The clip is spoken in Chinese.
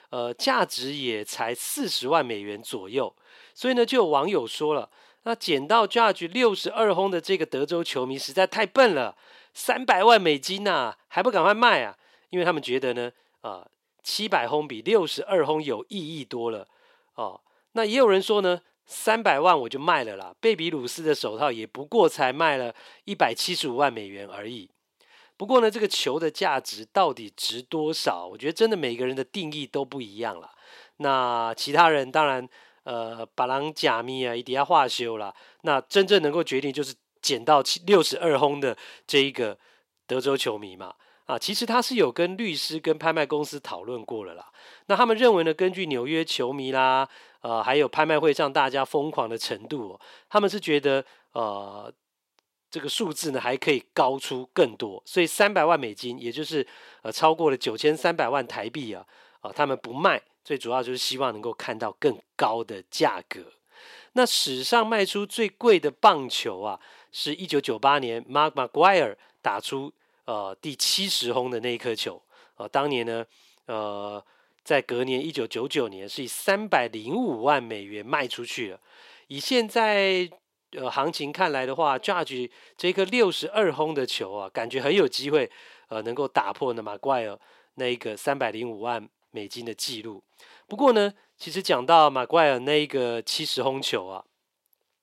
呃，价值也才四十万美元左右。所以呢，就有网友说了，那捡到价值62六十二轰的这个德州球迷实在太笨了，三百万美金呐、啊，还不赶快卖啊？因为他们觉得呢，啊、呃，七百轰比六十二轰有意义多了哦。那也有人说呢，三百万我就卖了啦，贝比鲁斯的手套也不过才卖了一百七十五万美元而已。不过呢，这个球的价值到底值多少？我觉得真的每个人的定义都不一样了。那其他人当然。呃，巴朗贾米啊，一迪亚画修啦，那真正能够决定就是捡到七六十二轰的这一个德州球迷嘛？啊，其实他是有跟律师、跟拍卖公司讨论过了啦。那他们认为呢，根据纽约球迷啦，呃，还有拍卖会上大家疯狂的程度、哦，他们是觉得呃，这个数字呢还可以高出更多，所以三百万美金，也就是呃超过了九千三百万台币啊啊、呃，他们不卖，最主要就是希望能够看到更。高的价格，那史上卖出最贵的棒球啊，是一九九八年 Mark McGuire 打出呃第七十轰的那一颗球啊、呃，当年呢，呃，在隔年一九九九年是以三百零五万美元卖出去了。以现在呃行情看来的话 j u 这颗六十二轰的球啊，感觉很有机会呃能够打破、Maguire、那 McGuire 那一个三百零五万美金的记录。不过呢，其实讲到马奎尔那一个七十轰球啊